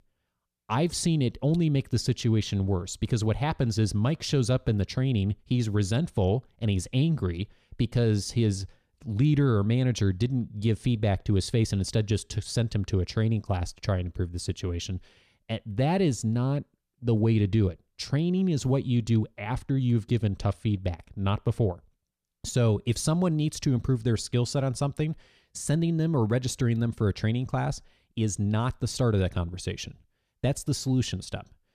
I've seen it only make the situation worse because what happens is Mike shows up in the training, he's resentful and he's angry because his leader or manager didn't give feedback to his face and instead just sent him to a training class to try and improve the situation, and that is not the way to do it. Training is what you do after you've given tough feedback, not before. So, if someone needs to improve their skill set on something, sending them or registering them for a training class is not the start of that conversation. That's the solution step.